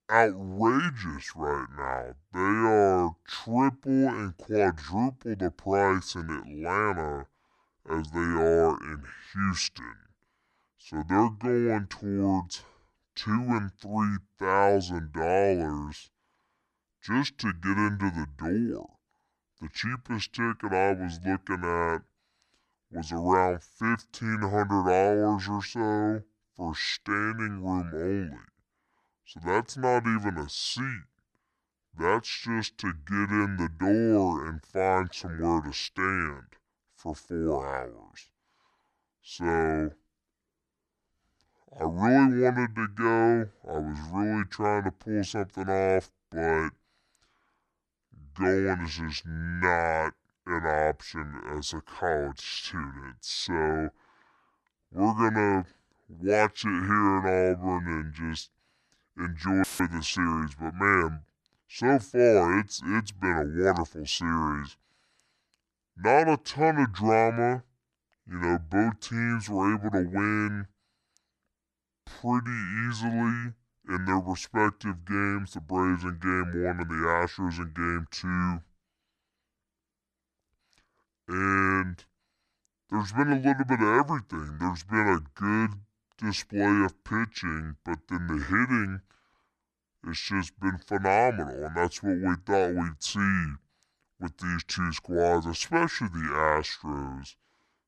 outrageous right now. They are triple and quadruple the price in Atlanta as they are in Houston. So they're going towards two and three thousand dollars just to get into the door. The cheapest ticket I was looking at was around fifteen hundred dollars or so for standing room only. So that's not even a seat, that's just to get in the door and find somewhere to stand for four hours. So I really wanted to go. I was really trying to pull something off, but going is just not an option as a college student. So, we're going to watch it here in Auburn and just enjoy the series. But man, so far it's it's been a wonderful series. Not a ton of drama. You know, both teams were able to win pretty easily in their respective games, the Braves in game 1 and the Astros in game 2. And there's been a little bit of everything. There's been a good display of pitching, but then the hitting it's just been phenomenal. And that's what we thought we'd see with these two squads, especially the Astros,